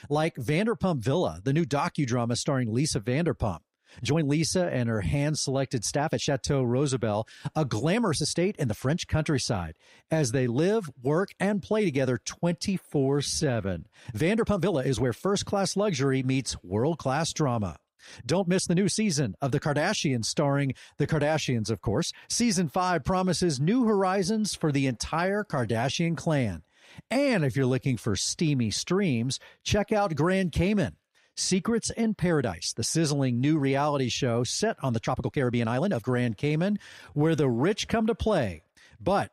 like Vanderpump Villa, the new docudrama starring Lisa Vanderpump. Join Lisa and her hand selected staff at Chateau Roosevelt, a glamorous estate in the French countryside, as they live, work, and play together twenty four seven. Vanderpump Villa is where first class luxury meets world class drama. Don't miss the new season of the Kardashians starring the Kardashians, of course. Season five promises new horizons for the entire Kardashian clan. And if you're looking for steamy streams, check out Grand Cayman. Secrets and Paradise, the sizzling new reality show set on the tropical Caribbean island of Grand Cayman where the rich come to play. But